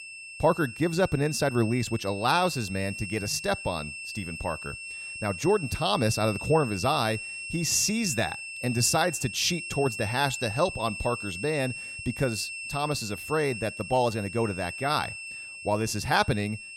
parker gives up an inside release which allows his man to get a step on stephen parker now jordan thomas out of the corner of his eye he sees that and decides to cheat towards the hash to help on parker's man because thomas is afraid that the ball is going to go to that guy while this is happening